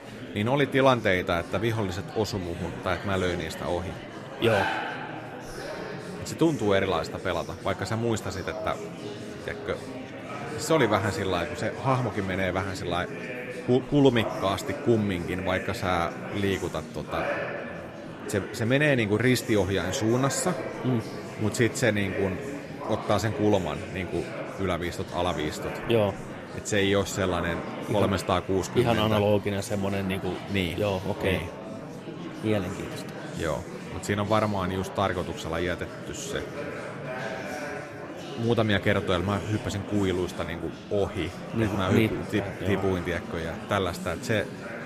niin oli tilanteita, että viholliset osu muuhun, tai että mä löin niistä ohi. Joo. Et se tuntuu erilaista pelata, vaikka sä muistasit, että tiedätkö, niin se oli vähän sillä kun se hahmokin menee vähän sillä kulmikkaasti kumminkin, vaikka sä liikuta tota, se, se menee niin ristiohjain suunnassa, mm. mutta sitten se niin ottaa sen kulman, niinku yläviistot, alaviistot. Joo. Että se ei ole sellainen 360... Ihan analoginen semmoinen... Niin niin, joo, okei. Okay. Niin. Mielenkiintoista. Joo, mutta siinä on varmaan just tarkoituksella jätetty se muutamia kertoja, mä hyppäsin kuiluista ohi, niin, että niin, mä hyppyin, niin, tipuin ja tällaista. Se,